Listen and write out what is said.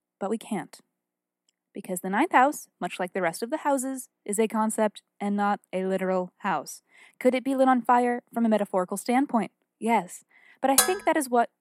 But we can't. Because the ninth house, much like the rest of the houses, is a concept and not a literal house. Could it be lit on fire from a metaphorical standpoint? Yes. But I think that is what